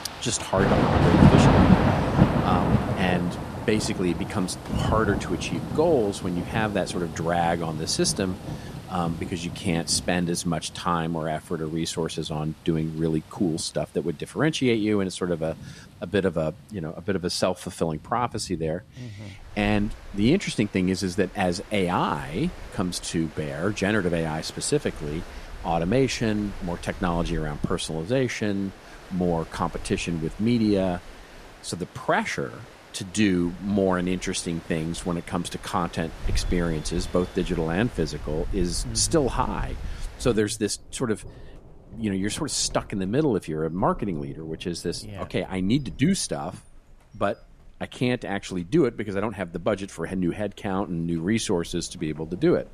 just hard to operate efficiently. Um, and basically, it becomes harder to achieve goals when you have that sort of drag on the system, um, because you can't spend as much time or effort or resources on doing really cool stuff that would differentiate you. And it's sort of a a bit of a you know a bit of a self fulfilling prophecy there. Mm-hmm. And the interesting thing is is that as AI comes to bear, generative AI specifically, automation, more technology around personalization, more competition with media so the pressure to do more and interesting things when it comes to content experiences both digital and physical is mm-hmm. still high so there's this sort of you know you're sort of stuck in the middle if you're a marketing leader which is this yeah. okay i need to do stuff but i can't actually do it because i don't have the budget for a new headcount and new resources to be able to do it